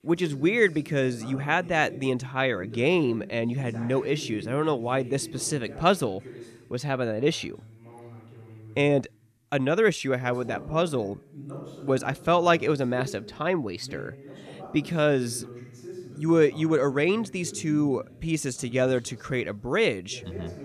which is weird because you had that the entire game and you had no issues. I don't know why this specific puzzle was having that issue. And another issue I had with that puzzle was I felt like it was a massive time waster because. You would, you would arrange these two pieces together to create a bridge mm-hmm.